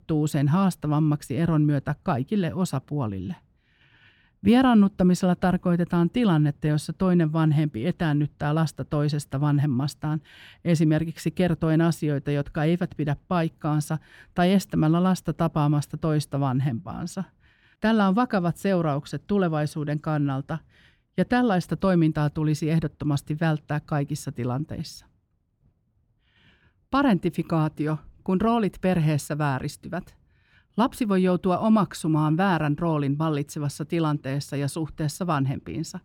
usein haastavammaksi eron myötä kaikille osapuolille. Vieraannuttamisella tarkoitetaan tilannetta, jossa toinen vanhempi etännyttää lasta toisesta vanhemmastaan, esimerkiksi kertoen asioita, jotka eivät pidä paikkaansa, tai estämällä lasta tapaamasta toista vanhempaansa. Tällä on vakavat seuraukset tulevaisuuden kannalta, ja tällaista toimintaa tulisi ehdottomasti välttää kaikissa tilanteissa. Parentifikaatio kun roolit perheessä vääristyvät. Lapsi voi joutua omaksumaan väärän roolin vallitsevassa tilanteessa ja suhteessa vanhempiinsa.